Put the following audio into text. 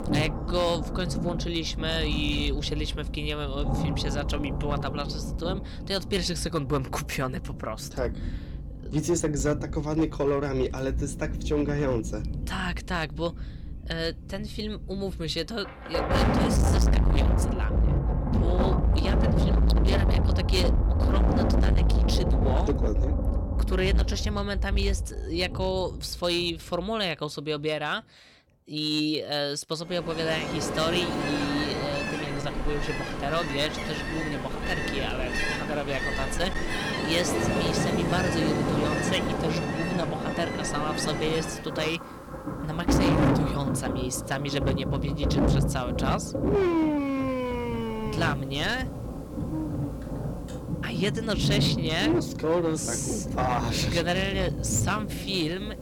a jak go w końcu włączyliśmy i usiedliśmy w kinie, film się zaczął i była ta plansza z tytułem, to ja od pierwszych sekund byłem kupiony po prostu. Tak. Widzę, jest tak zaatakowany kolorami, ale to jest tak wciągające. Tak, tak, bo ten film, umówmy się, to jakby to jest zaskakujące dla mnie. Bo ja ten film odbieram jako takie okropne, totalne kiczydło. Dokładnie który jednocześnie momentami jest jako w swojej formule, jaką sobie obiera i sposobie opowiadania historii i tym, jak zachowują się bohaterowie, czy też głównie bohaterki, ale bohaterowie jako tacy, jest miejscami bardzo irytujące i też główna bohaterka sama w sobie jest tutaj na maksa irytująca miejscami, żeby nie powiedzieć, że przez cały czas. Dla mnie... A jednocześnie, skoro z... tak generalnie sam film,